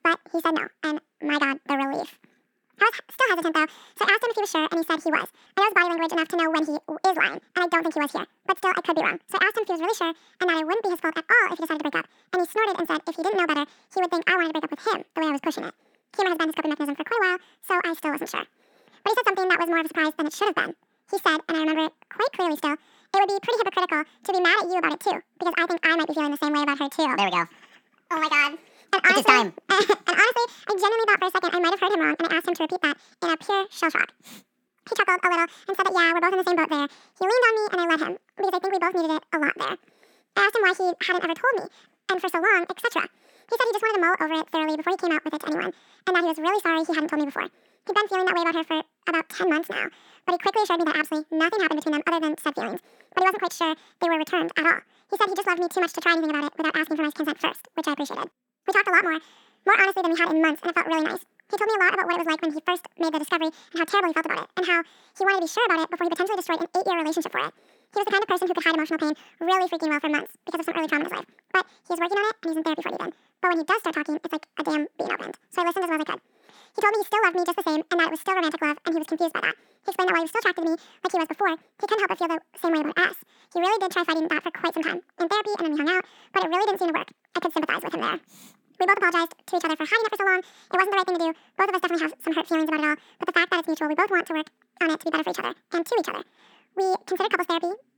but he said no. And my God, the relief. I was he- still hesitant though, so I asked him if he was sure and he said he was. I know his body language enough to know when he w- is lying. And I don't think he was here, but still, I could be wrong. So I asked him if he was really sure and that it wouldn't be his fault at all if he decided to break up. And he snorted and said, if he didn't know better, he would think I wanted to break up with him the way I was pushing it. Humor has been his coping mechanism for quite a while, so I still wasn't sure. But he said something that was more of a surprise than it should have been. He said, and I remember it quite clearly still, it would be pretty hypocritical. To be mad at you about it too, because I think I might be feeling the same way about her too. There we go. Oh my God. And honestly. It is time. And honestly, I genuinely thought for a second I might have heard him wrong, and I asked him to repeat that in a pure shell shock. He chuckled a little and said that yeah, we're both in the same boat there. He leaned on me and I let him because I think we both needed it a lot there. I asked him why he hadn't ever told me and for so long, etc. He said he just wanted to mull over it thoroughly before he came out with it to anyone and that he was really sorry he hadn't told me before. He'd been feeling that way about her for about 10 months now, but he quickly assured me that absolutely nothing happened between them other than said feelings, but he wasn't quite sure they were returned at all he said he just loved me too much to try anything about it without asking for my consent first which i appreciated we talked a lot more more honestly than we had in months and it felt really nice he told me a lot about what it was like when he first made the discovery and how terrible he felt about it and how he wanted to be sure about it before he potentially destroyed an eight year relationship for it he was the kind of person who could hide emotional pain really freaking well for months because of some early trauma in his life but he is working on it and he's in therapy for it even. But when he does start talking, it's like a dam being opened. So I listened as well as I could. He told me he still loved me just the same and that it was still romantic love, and he was confused by that. He explained that while he was still attracted to me like he was before, he couldn't help but feel the same way about S. He really did try fighting that for quite some time in therapy and when we hung out, but it really didn't seem to work. I could sympathize with him there. We both apologized to each other for hiding it for so long. It wasn't the right thing to do. Both of us definitely have some hurt feelings about it all. But the fact that it's mutual, we both want to work on it to be better for each other and to each other. We considered couples therapy,